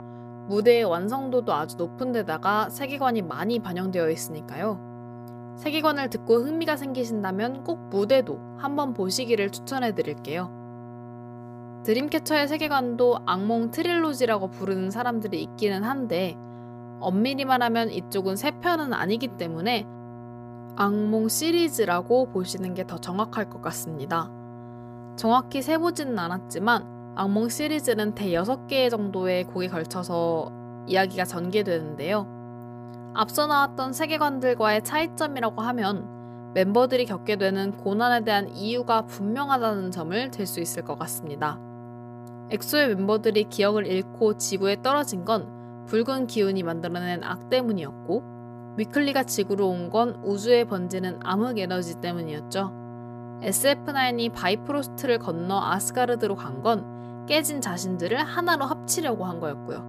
무대의 완성도도 아주 높은 데다가 세계관이 많이 반영되어 있으니까요. 세계관을 듣고 흥미가 생기신다면 꼭 무대도 한번 보시기를 추천해 드릴게요. 드림캐쳐의 세계관도 악몽 트릴로지라고 부르는 사람들이 있기는 한데, 엄밀히 말하면 이쪽은 세 편은 아니기 때문에, 악몽 시리즈라고 보시는 게더 정확할 것 같습니다. 정확히 세보지는 않았지만, 악몽 시리즈는 대여섯 개 정도의 곡에 걸쳐서 이야기가 전개되는데요. 앞서 나왔던 세계관들과의 차이점이라고 하면, 멤버들이 겪게 되는 고난에 대한 이유가 분명하다는 점을 들수 있을 것 같습니다. 엑소의 멤버들이 기억을 잃고 지구에 떨어진 건 붉은 기운이 만들어낸 악 때문이었고 위클리가 지구로 온건 우주에 번지는 암흑 에너지 때문이었죠. sf9이 바이프로스트를 건너 아스가르드로 간건 깨진 자신들을 하나로 합치려고 한 거였고요.